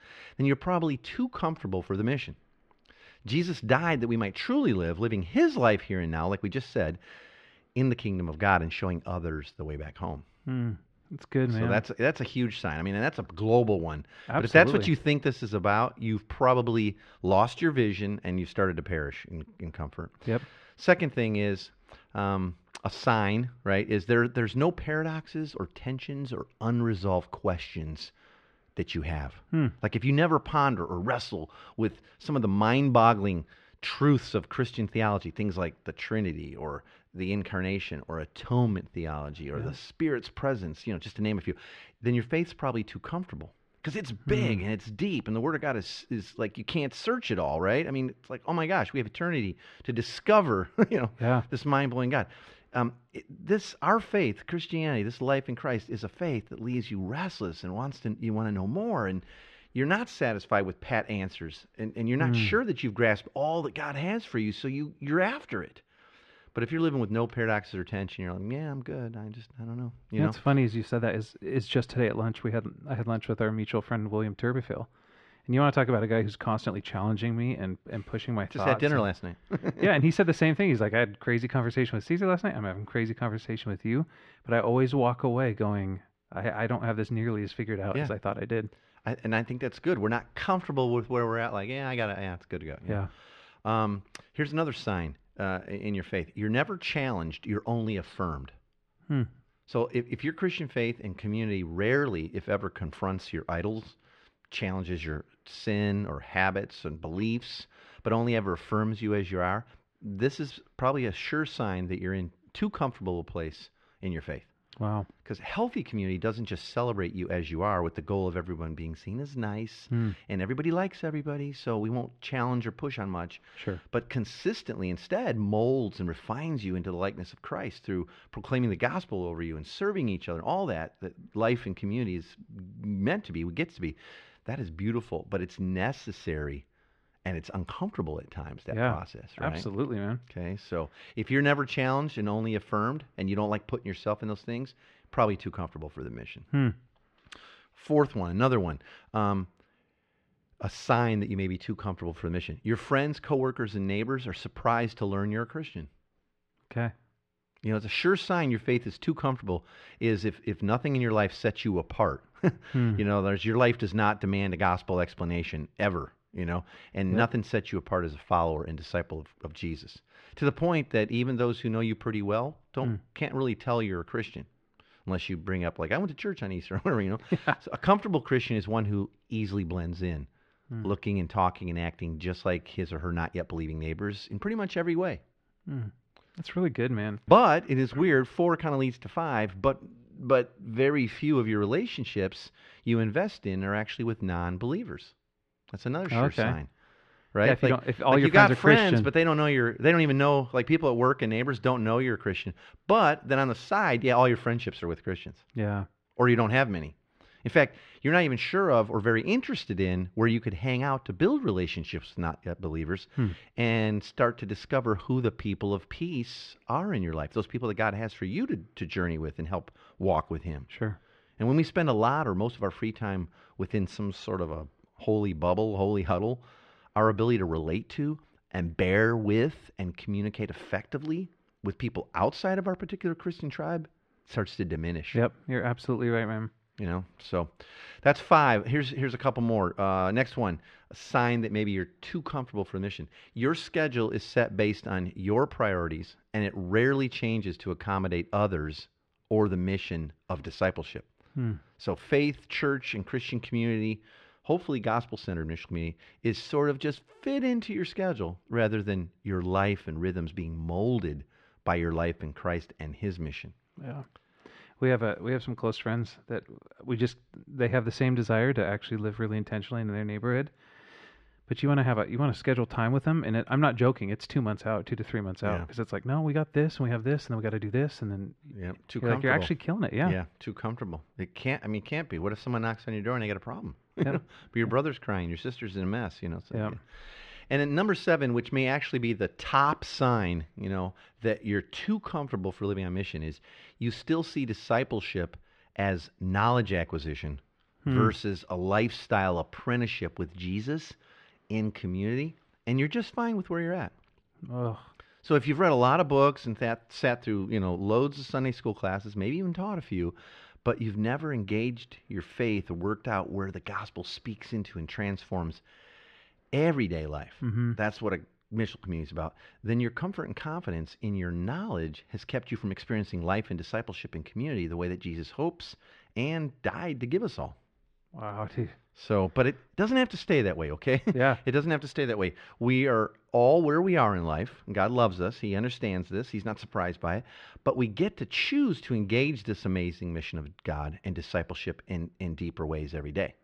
then you're probably too comfortable for the mission jesus died that we might truly live living his life here and now like we just said in the kingdom of god and showing others the way back home hmm. that's good so man. that's that's a huge sign i mean and that's a global one Absolutely. but if that's what you think this is about you've probably lost your vision and you started to perish in, in comfort yep second thing is um a sign right is there there's no paradoxes or tensions or unresolved questions that you have hmm. like if you never ponder or wrestle with some of the mind-boggling truths of christian theology things like the trinity or the incarnation or atonement theology or yeah. the spirit's presence you know just to name a few then your faith's probably too comfortable because it's big hmm. and it's deep and the word of god is, is like you can't search it all right i mean it's like oh my gosh we have eternity to discover you know yeah. this mind-blowing god um, this our faith, Christianity. This life in Christ is a faith that leaves you restless and wants to. You want to know more, and you're not satisfied with pat answers, and, and you're not mm. sure that you've grasped all that God has for you. So you you're after it. But if you're living with no paradoxes or tension, you're like, yeah, I'm good. I just I don't know. You, you know, know? it's funny as you said that is is just today at lunch we had I had lunch with our mutual friend William Turbyfill. And you want to talk about a guy who's constantly challenging me and and pushing my Just thoughts. Just had dinner last night. yeah, and he said the same thing. He's like, I had crazy conversation with Caesar last night. I'm having crazy conversation with you, but I always walk away going, I, I don't have this nearly as figured out yeah. as I thought I did. I, and I think that's good. We're not comfortable with where we're at. Like, yeah, I got to Yeah, it's good to go. Yeah. yeah. Um, here's another sign uh, in your faith. You're never challenged. You're only affirmed. Hmm. So if, if your Christian faith and community rarely, if ever, confronts your idols challenges your sin or habits and beliefs, but only ever affirms you as you are. This is probably a sure sign that you're in too comfortable a place in your faith. Wow. Because healthy community doesn't just celebrate you as you are with the goal of everyone being seen as nice mm. and everybody likes everybody. So we won't challenge or push on much. Sure. But consistently instead molds and refines you into the likeness of Christ through proclaiming the gospel over you and serving each other and all that that life and community is meant to be, it gets to be that is beautiful, but it's necessary and it's uncomfortable at times, that yeah, process, right? Absolutely, man. Okay, so if you're never challenged and only affirmed and you don't like putting yourself in those things, probably too comfortable for the mission. Hmm. Fourth one, another one um, a sign that you may be too comfortable for the mission. Your friends, coworkers, and neighbors are surprised to learn you're a Christian. Okay. You know, it's a sure sign your faith is too comfortable is if if nothing in your life sets you apart, mm. you know, there's your life does not demand a gospel explanation ever, you know, and yeah. nothing sets you apart as a follower and disciple of, of Jesus to the point that even those who know you pretty well don't, mm. can't really tell you're a Christian unless you bring up like, I went to church on Easter or whatever, you know, so a comfortable Christian is one who easily blends in mm. looking and talking and acting just like his or her not yet believing neighbors in pretty much every way. Mm. That's really good, man. But it is weird, four kind of leads to five, but but very few of your relationships you invest in are actually with non believers. That's another sure okay. sign. Right. Yeah, if, like, you if all like your you friends, got are friends but they don't know your they don't even know like people at work and neighbors don't know you're a Christian. But then on the side, yeah, all your friendships are with Christians. Yeah. Or you don't have many. In fact, you're not even sure of or very interested in where you could hang out to build relationships with not yet believers hmm. and start to discover who the people of peace are in your life, those people that God has for you to, to journey with and help walk with Him. Sure. And when we spend a lot or most of our free time within some sort of a holy bubble, holy huddle, our ability to relate to and bear with and communicate effectively with people outside of our particular Christian tribe starts to diminish. Yep. You're absolutely right, ma'am. You know, so that's five. Here's here's a couple more. Uh, next one: a sign that maybe you're too comfortable for the mission. Your schedule is set based on your priorities, and it rarely changes to accommodate others or the mission of discipleship. Hmm. So faith, church, and Christian community, hopefully gospel-centered mission community, is sort of just fit into your schedule rather than your life and rhythms being molded by your life in Christ and His mission. Yeah. We have a we have some close friends that we just they have the same desire to actually live really intentionally in their neighborhood, but you want to have a you want to schedule time with them and it, I'm not joking it's two months out two to three months out because yeah. it's like no we got this and we have this and then we got to do this and then yeah, too you're, like, you're actually killing it yeah. yeah too comfortable it can't I mean it can't be what if someone knocks on your door and they got a problem yeah. but your brother's crying your sister's in a mess you know it's like, yeah. yeah. And at number seven, which may actually be the top sign, you know, that you're too comfortable for living on mission, is you still see discipleship as knowledge acquisition hmm. versus a lifestyle apprenticeship with Jesus in community, and you're just fine with where you're at. Ugh. So if you've read a lot of books and that sat through, you know, loads of Sunday school classes, maybe even taught a few, but you've never engaged your faith or worked out where the gospel speaks into and transforms everyday life mm-hmm. that's what a mission community is about then your comfort and confidence in your knowledge has kept you from experiencing life and discipleship and community the way that jesus hopes and died to give us all wow geez. so but it doesn't have to stay that way okay yeah it doesn't have to stay that way we are all where we are in life and god loves us he understands this he's not surprised by it but we get to choose to engage this amazing mission of god and discipleship in, in deeper ways every day